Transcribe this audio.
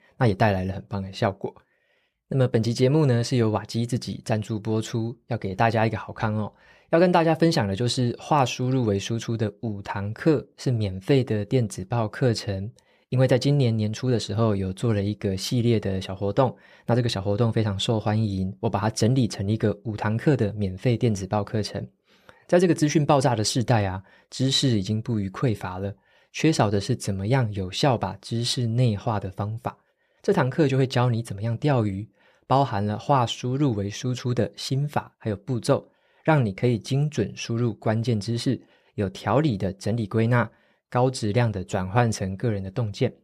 ，那也带来了很棒的效果。那么本期节目呢，是由瓦基自己赞助播出，要给大家一个好康哦！要跟大家分享的就是“化输入围输出”的五堂课是免费的电子报课程，因为在今年年初的时候有做了一个系列的小活动，那这个小活动非常受欢迎，我把它整理成一个五堂课的免费电子报课程。在这个资讯爆炸的时代啊，知识已经不予匮乏了，缺少的是怎么样有效把知识内化的方法。这堂课就会教你怎么样钓鱼，包含了化输入为输出的心法，还有步骤，让你可以精准输入关键知识，有条理的整理归纳，高质量的转换成个人的洞见